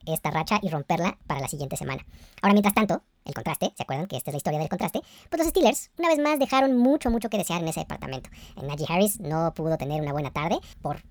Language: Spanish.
esta racha y romperla para la siguiente semana. Ahora, mientras tanto, el contraste. Se acuerdan que esta es la historia del contraste. Pues los Steelers una vez más dejaron mucho, mucho que desear en ese departamento. Najee Harris no pudo tener una buena tarde por